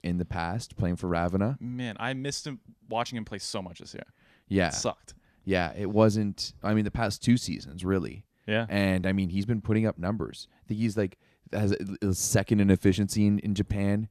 in the past playing for Ravenna. Man, I missed him watching him play so much this year. Yeah, it sucked. Yeah, it wasn't. I mean, the past two seasons, really. Yeah, and I mean, he's been putting up numbers. I Think he's like. Has a second in efficiency in, in Japan?